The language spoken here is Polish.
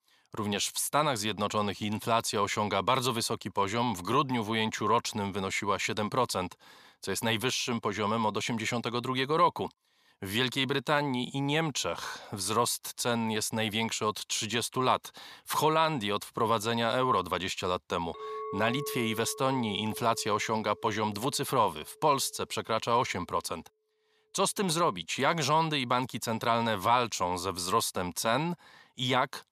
Również w Stanach Zjednoczonych inflacja osiąga bardzo wysoki poziom. W grudniu w ujęciu rocznym wynosiła 7%, co jest najwyższym poziomem od 82. roku. W Wielkiej Brytanii i Niemczech wzrost cen jest największy od 30 lat. W Holandii od wprowadzenia euro 20 lat temu. Na Litwie i Estonii inflacja osiąga poziom dwucyfrowy, w Polsce przekracza 8%. Co z tym zrobić? Jak rządy i banki centralne walczą ze wzrostem cen? I jak